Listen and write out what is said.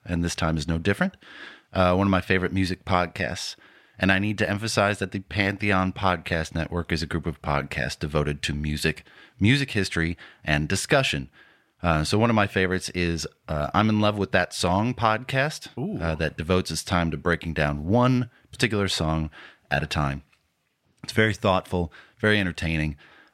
and this time is no different uh, one of my favorite music podcasts. And I need to emphasize that the Pantheon Podcast Network is a group of podcasts devoted to music, music history, and discussion. Uh, so, one of my favorites is uh, I'm in love with that song podcast uh, that devotes its time to breaking down one particular song at a time. It's very thoughtful, very entertaining.